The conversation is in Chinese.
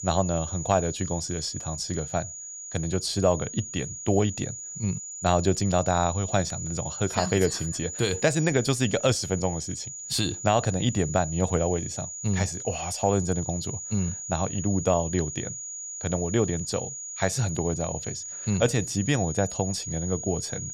嗯，然后呢，很快的去公司的食堂吃个饭。可能就吃到个一点多一点，嗯，然后就进到大家会幻想的那种喝咖啡的情节，对。但是那个就是一个二十分钟的事情，是。然后可能一点半你又回到位置上，开始哇超认真的工作，嗯。然后一路到六点，可能我六点走还是很多人在 office，嗯。而且即便我在通勤的那个过程